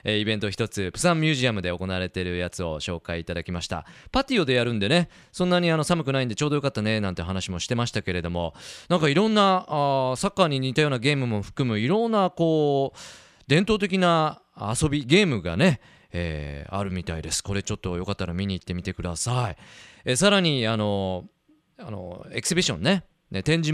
えー、イベント一つプサンミュージアムで行われているやつを紹介いただきましたパティオでやるんでねそんなにあの寒くないんでちょうどよかったねなんて話もしてましたけれどもなんかいろんなサッカーに似たようなゲームも含むいろんなこう伝統的な遊びゲームが、ねえー、あるみたいです。これちょっとよかったら見に行ってみてください。えー、さらに、あのーあのー、エクシビションね,ね、展示